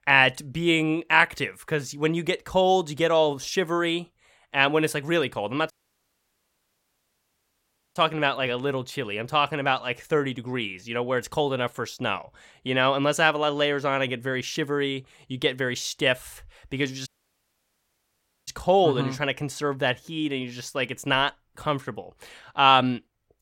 At being active, because when you get cold, you get all shivery. And when it's like really cold, I'm not talking about like a little chilly, I'm talking about like 30 degrees, you know, where it's cold enough for snow, you know, unless I have a lot of layers on, I get very shivery, you get very stiff because you're just cold mm-hmm. and you're trying to conserve that heat and you're just like, it's not comfortable. Um,